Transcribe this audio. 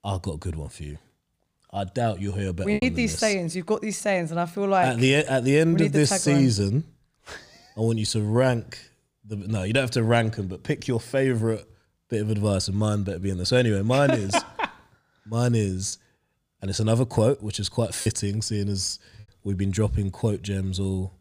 I've got a good one for you. I doubt you'll hear a better. We need one these sayings. You've got these sayings, and I feel like at the e- at the end of this season, I want you to rank the. No, you don't have to rank them, but pick your favourite bit of advice, and mine better be in there. So anyway, mine is. mine is and it's another quote which is quite fitting seeing as we've been dropping quote gems all